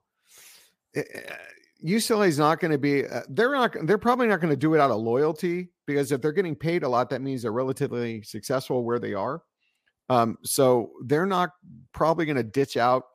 uh, ucla is not going to be uh, they're not they're probably not going to do it out of loyalty because if they're getting paid a lot that means they're relatively successful where they are um, so they're not probably going to ditch out